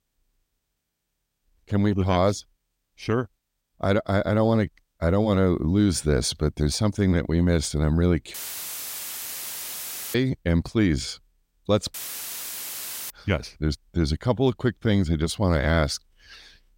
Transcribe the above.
Can we the pause? Next? Sure. I, I, I don't want to. I don't want to lose this, but there's something that we missed, and I'm really curious heavy, and please let's pick yes there's there's a couple of quick things I just want to ask,